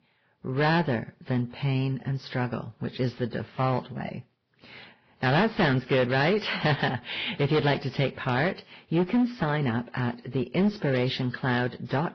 rather than pain and struggle, which is the default way. Now that sounds good, right? if you'd like to take part, you can sign up at the